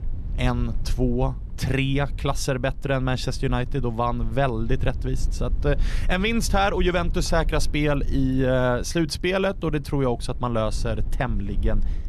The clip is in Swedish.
tre klasser bättre än Manchester United och vann väldigt rättvist. Så att, en vinst här och Juventus säkra spel i slutspelet och det tror jag också att man löser tämligen